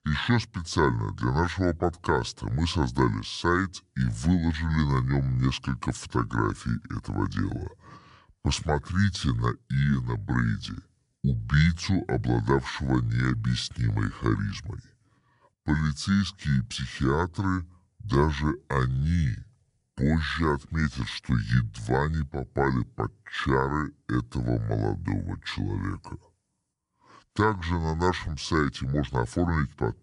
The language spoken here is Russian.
Еще специально для нашего подкаста мы создали сайт и выложили на нем несколько фотографий этого дела. Посмотрите на Иана Брейди, убийцу, обладавшего необъяснимой харизмой. Полицейские и психиатры даже они позже отметят, что едва не попали под чары этого молодого человека. Также на нашем сайте можно оформить